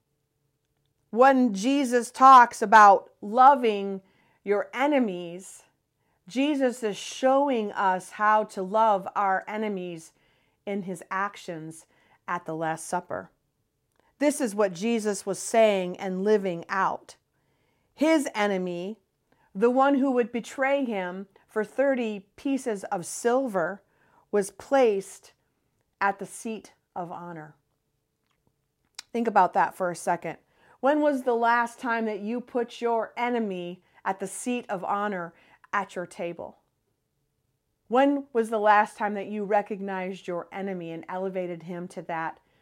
When Jesus talks about loving your enemies, Jesus is showing us how to love our enemies in his actions at the Last Supper. This is what Jesus was saying and living out his enemy, the one who would betray him. For 30 pieces of silver was placed at the seat of honor. Think about that for a second. When was the last time that you put your enemy at the seat of honor at your table? When was the last time that you recognized your enemy and elevated him to that